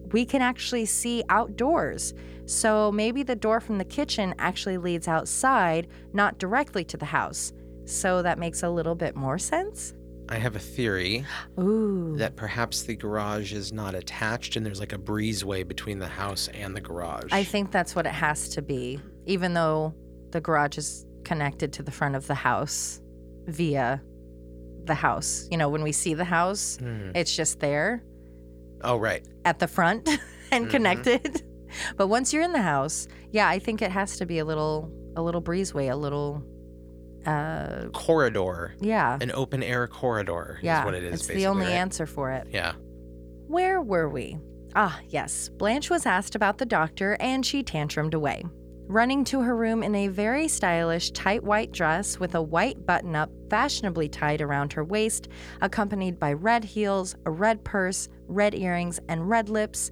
we can actually see outdoors so maybe the door from the kitchen actually leads outside not directly to the house so that makes a little bit more sense I have a theory Ooh. that perhaps the garage is not attached, and there's like a breezeway between the house and the garage. I think that's what it has to be, even though the garage is connected to the front of the house via the house. You know, when we see the house, hmm. it's just there. Oh, right, at the front and connected. Mm-hmm. but once you're in the house, yeah, I think it has to be a little, a little breezeway, a little. Uh, corridor yeah an open air corridor yeah. is what it is it's basically, the only right? answer for it yeah where were we ah yes blanche was asked about the doctor and she tantrumed away. running to her room in a very stylish tight white dress with a white button up fashionably tied around her waist accompanied by red heels a red purse red earrings and red lips